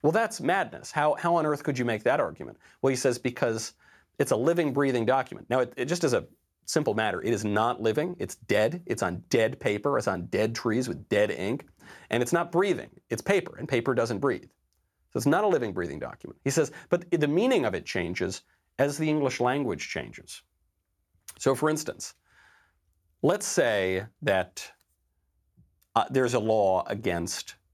well, that's madness. How, how on earth could you make that argument? Well, he says because it's a living, breathing document. Now, it, it just as a simple matter, it is not living. It's dead. It's on dead paper. It's on dead trees with dead ink, and it's not breathing. It's paper, and paper doesn't breathe. So it's not a living, breathing document. He says, but the meaning of it changes as the English language changes. So, for instance. Let's say that uh, there's a law against